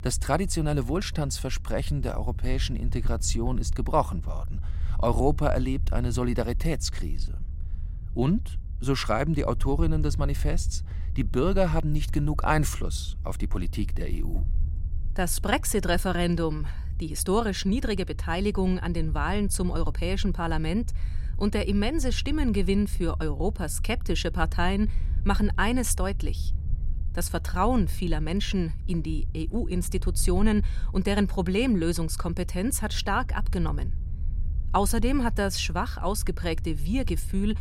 Das traditionelle Wohlstandsversprechen der europäischen Integration ist gebrochen worden. Europa erlebt eine Solidaritätskrise. Und, so schreiben die Autorinnen des Manifests, die Bürger haben nicht genug Einfluss auf die Politik der EU. Das Brexit Referendum, die historisch niedrige Beteiligung an den Wahlen zum Europäischen Parlament und der immense Stimmengewinn für Europas skeptische Parteien machen eines deutlich Das Vertrauen vieler Menschen in die EU Institutionen und deren Problemlösungskompetenz hat stark abgenommen. Außerdem hat das schwach ausgeprägte Wir-Gefühl